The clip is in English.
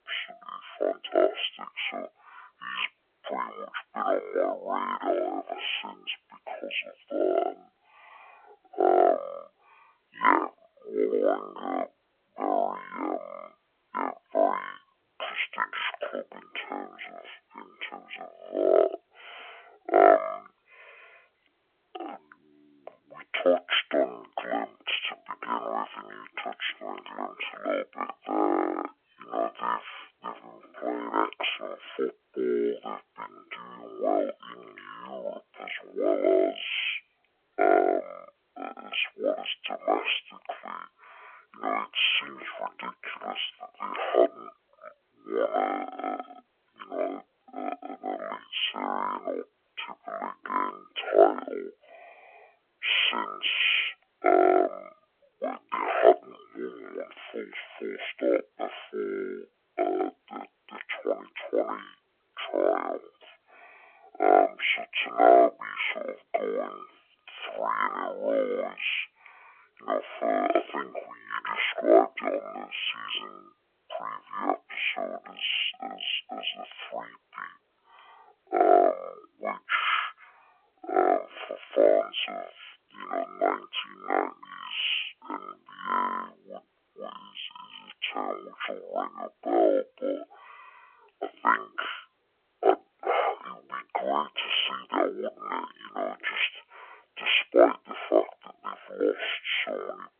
fantastic. So he's pretty much been on my radar ever since because of that. And um yeah, a very um yeah, very prestigious club in terms of in terms of that. Um we touched on glimpse to begin with and you touched on glimpse a little bit there you know they've they've been playing excellent football they've been doing well in europe as well as um as well as domestically you know it seems ridiculous that they hadn't won a, a you know a, a, an elite Syrian or typically gained title since um they hadn't won one full full stop before uh the, the 2020 triumph um so to now be sort of going three in a row is you know for i think you described it on the season preview episode as as, as a three peat um which um, for fans of you know 1990s NBA, would is is a term which will ring a bell. But I think I'd, it'd be great to see that, wouldn't it? You know, just despite the fact that they've lost so many